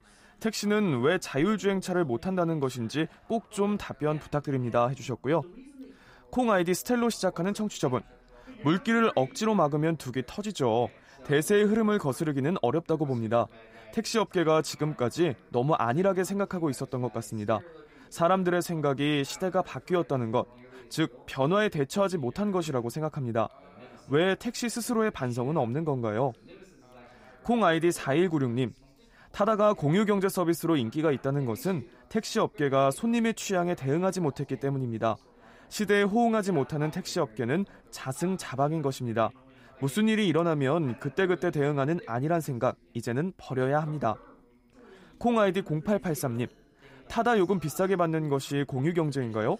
택시는 왜 자율주행차를 못한다는 것인지 꼭좀 답변 부탁드립니다. 해주셨고요. 콩 아이디 스텔로 시작하는 청취자분. 물기를 억지로 막으면 두개 터지죠. 대세의 흐름을 거스르기는 어렵다고 봅니다. 택시 업계가 지금까지 너무 안일하게 생각하고 있었던 것 같습니다. 사람들의 생각이 시대가 바뀌었다는 것, 즉 변화에 대처하지 못한 것이라고 생각합니다. 왜 택시 스스로의 반성은 없는 건가요? 콩 아이디 4196 님, 타다가 공유 경제 서비스로 인기가 있다는 것은 택시 업계가 손님의 취향에 대응하지 못했기 때문입니다. 시대에 호응하지 못하는 택시 업계는 자승자방인 것입니다. 무슨 일이 일어나면 그때그때 대응하는 아니란 생각 이제는 버려야 합니다. 콩아이디 0883님 타다 요금 비싸게 받는 것이 공유 경제인가요?